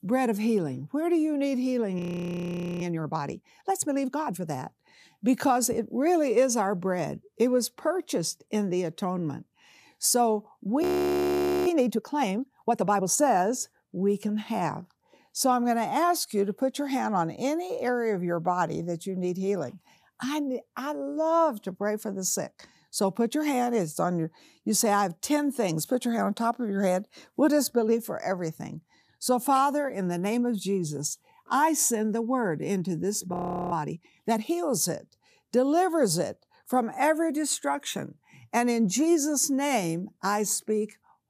bread of healing. Where do you need healing in your body? Let's believe God for that, because it really is our bread. It was purchased in the atonement. So we need to claim what the Bible says we can have. So I'm going to ask you to put your hand on any area of your body that you need healing. I, need, I love to pray for the sick. So put your hand, it's on your, you say I have 10 things. Put your hand on top of your head. We'll just believe for everything. So, Father, in the name of Jesus, I send the word into this body that heals it, delivers it from every destruction. And in Jesus' name I speak